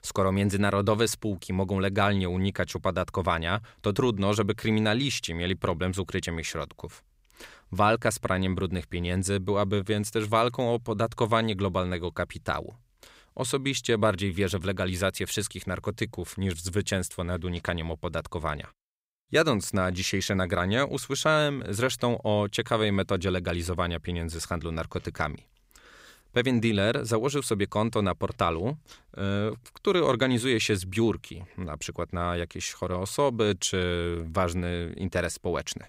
Skoro międzynarodowe spółki mogą legalnie unikać opodatkowania, to trudno, żeby kryminaliści mieli problem z ukryciem ich środków. Walka z praniem brudnych pieniędzy byłaby więc też walką o opodatkowanie globalnego kapitału. Osobiście bardziej wierzę w legalizację wszystkich narkotyków niż w zwycięstwo nad unikaniem opodatkowania. Jadąc na dzisiejsze nagranie, usłyszałem zresztą o ciekawej metodzie legalizowania pieniędzy z handlu narkotykami. Pewien dealer założył sobie konto na portalu, w który organizuje się zbiórki, na przykład na jakieś chore osoby czy ważny interes społeczny.